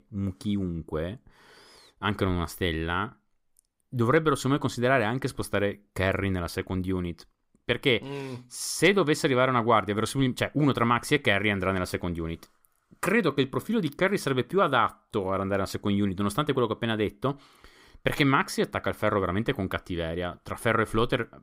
un chiunque... Anche non una stella, dovrebbero secondo me considerare anche spostare Kerry nella second unit. Perché mm. se dovesse arrivare una guardia, cioè uno tra Maxi e Kerry andrà nella second unit. Credo che il profilo di Kerry sarebbe più adatto ad andare nella second unit, nonostante quello che ho appena detto. Perché Maxi attacca il ferro veramente con cattiveria: tra ferro e floater